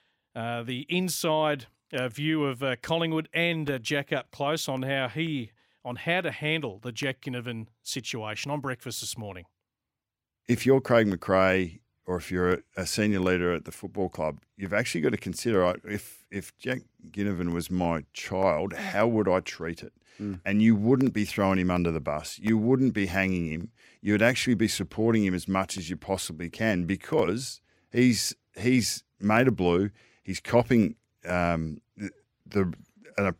uh, the inside uh, view of uh, Collingwood and uh, Jack up close on how he on how to handle the Jack Kinnevin situation on breakfast this morning. If you're Craig McRae or if you're a senior leader at the football club, you've actually got to consider, right, if, if Jack Ginnivan was my child, how would I treat it? Mm. And you wouldn't be throwing him under the bus. You wouldn't be hanging him. You would actually be supporting him as much as you possibly can because he's, he's made of blue. He's copying um, the, the, an,